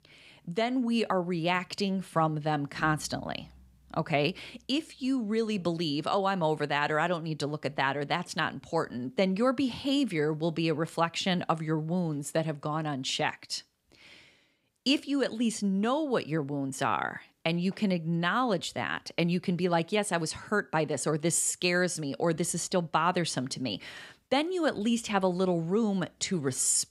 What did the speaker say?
then we are reacting from them constantly. Okay. If you really believe, oh, I'm over that, or I don't need to look at that, or that's not important, then your behavior will be a reflection of your wounds that have gone unchecked. If you at least know what your wounds are and you can acknowledge that, and you can be like, yes, I was hurt by this, or this scares me, or this is still bothersome to me, then you at least have a little room to